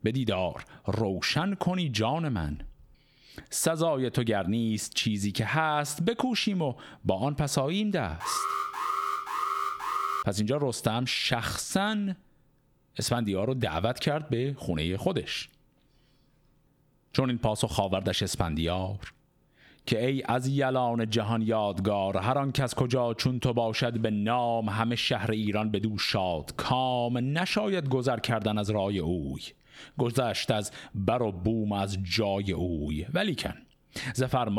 به دیدار روشن کنی جان من سزای تو گر نیست چیزی که هست بکوشیم و با آن پساییم دست پس اینجا رستم شخصا اسفندیار رو دعوت کرد به خونه خودش چون این پاس و خاوردش اسفندیار که ای از یلان جهان یادگار هران کس کجا چون تو باشد به نام همه شهر ایران به دو شاد کام نشاید گذر کردن از رای اوی گذشت از بر و بوم از جای اوی ولیکن ز